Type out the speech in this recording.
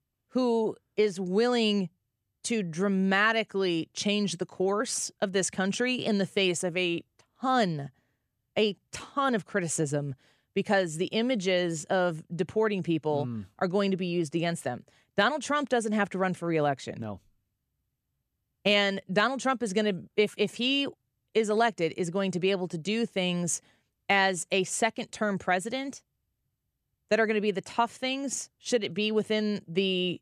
who is willing to dramatically change the course of this country in the face of a ton, a ton of criticism. Because the images of deporting people mm. are going to be used against them. Donald Trump doesn't have to run for reelection. No. And Donald Trump is gonna if, if he is elected, is going to be able to do things as a second term president that are gonna be the tough things, should it be within the